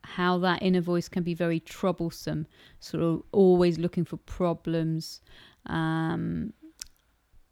how that inner voice can be very troublesome, sort of always looking for problems. Um,